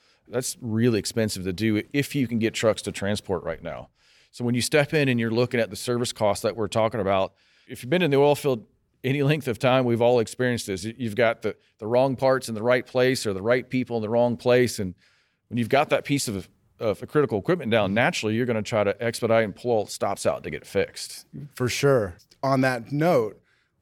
That's really expensive to do if you can get trucks to transport right now. So when you step in and you're looking at the service costs that we're talking about, if you've been in the oil field any length of time, we've all experienced this. You've got the the wrong parts in the right place or the right people in the wrong place and when you've got that piece of of critical equipment down, naturally you're going to try to expedite and pull all the stops out to get it fixed. For sure. On that note,